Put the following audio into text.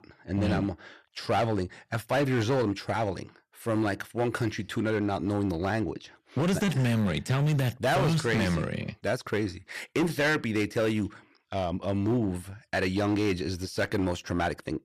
and right. then I'm traveling. At five years old, I'm traveling from like one country to another, not knowing the language. What is like, that memory? Tell me that. That was crazy. Memory. That's crazy. In therapy, they tell you. Um, a move at a young age is the second most traumatic thing